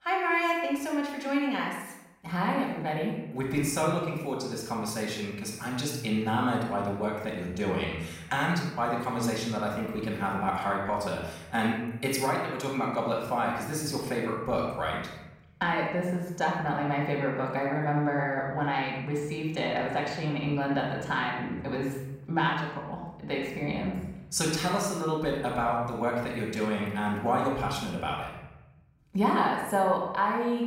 hi maya thanks so much for joining us Hi, everybody. We've been so looking forward to this conversation because I'm just enamored by the work that you're doing and by the conversation that I think we can have about Harry Potter. And it's right that we're talking about Goblet of Fire because this is your favorite book, right? I, this is definitely my favorite book. I remember when I received it, I was actually in England at the time and it was magical, the experience. So tell us a little bit about the work that you're doing and why you're passionate about it yeah so i